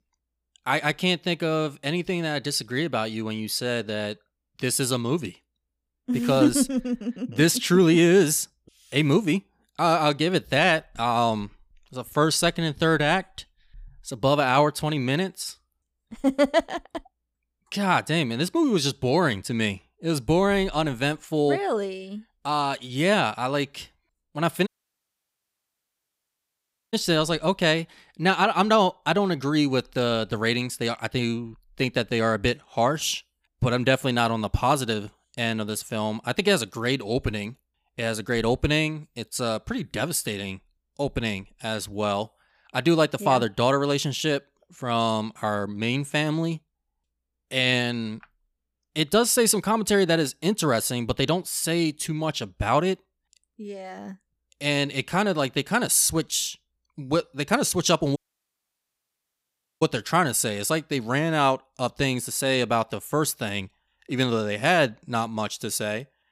i, I can't think of anything that i disagree about you when you said that this is a movie because this truly is a movie. I uh, will give it that. Um it's a first, second and third act. It's above an hour 20 minutes. God damn, man. This movie was just boring to me. It was boring, uneventful. Really? Uh yeah, I like when I finished it, I was like, "Okay. Now I am not I don't agree with the the ratings. They are, I think think that they are a bit harsh, but I'm definitely not on the positive end of this film. I think it has a great opening it has a great opening. It's a pretty devastating opening as well. I do like the yeah. father-daughter relationship from our main family and it does say some commentary that is interesting, but they don't say too much about it. Yeah. And it kind of like they kind of switch what they kind of switch up on what they're trying to say. It's like they ran out of things to say about the first thing even though they had not much to say.